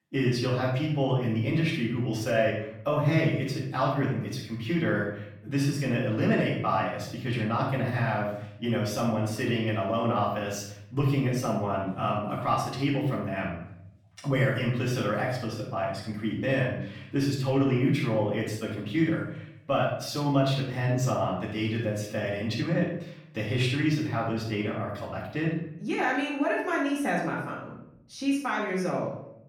is you'll have people in the industry who will say, "Oh hey, it's an algorithm, it's a computer. This is going to eliminate bias because you're not going to have, you, know, someone sitting in a loan office looking at someone um, across a table from them where implicit or explicit bias can creep in. This is totally neutral. It's the computer. But so much depends on the data that's fed into it, the histories of how those data are collected. Yeah, I mean, what if my niece has my phone? She's five years old.